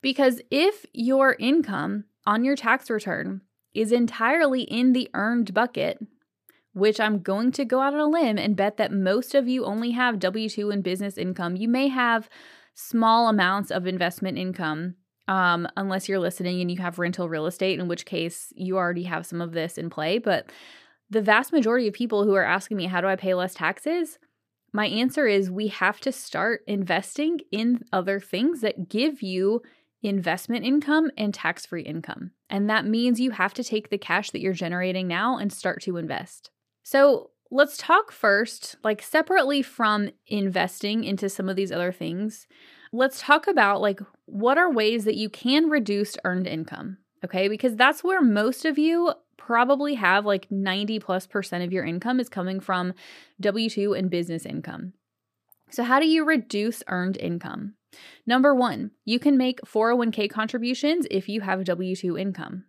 Because if your income on your tax return is entirely in the earned bucket, which I'm going to go out on a limb and bet that most of you only have W 2 and business income. You may have small amounts of investment income, um, unless you're listening and you have rental real estate, in which case you already have some of this in play. But the vast majority of people who are asking me, how do I pay less taxes? My answer is we have to start investing in other things that give you investment income and tax free income. And that means you have to take the cash that you're generating now and start to invest. So let's talk first, like separately from investing into some of these other things. Let's talk about like what are ways that you can reduce earned income, okay? Because that's where most of you probably have like 90 plus percent of your income is coming from W 2 and business income. So, how do you reduce earned income? Number one, you can make 401k contributions if you have W 2 income.